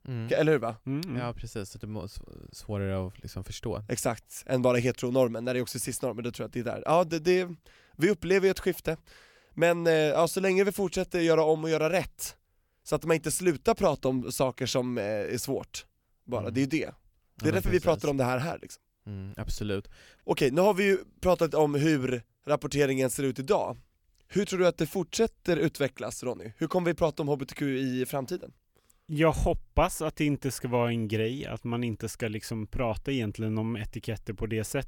Mm. Eller hur va? Mm. Mm. Ja precis, Det är svårare att liksom förstå Exakt, än bara heteronormen, när det också är också cisnormen. då tror jag att det är där. Ja, det, det, vi upplever ett skifte Men, ja, så länge vi fortsätter göra om och göra rätt, så att man inte slutar prata om saker som är svårt bara, mm. det är ju det. Det är ja, därför precis. vi pratar om det här här liksom. mm, Absolut Okej, nu har vi ju pratat om hur rapporteringen ser ut idag Hur tror du att det fortsätter utvecklas, Ronny? Hur kommer vi att prata om hbtq i framtiden? Jag hoppas att det inte ska vara en grej att man inte ska liksom prata egentligen om etiketter på det